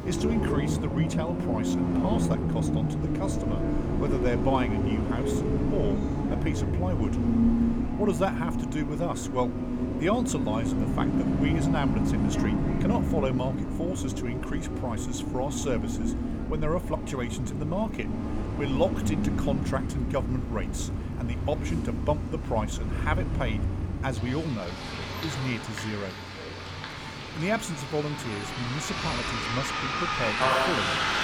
is to increase the retail price and pass that cost on to the customer, whether they're buying a new house or a piece of plywood. What does that have to do with us? Well, the answer lies in the fact that we as an ambulance industry cannot follow market forces to increase prices for our services when there are fluctuations in the market. We're locked into contract and government rates, and the option to bump the price and have it paid, as we all know, is near to zero. In the absence of volunteers, municipalities must be prepared to fully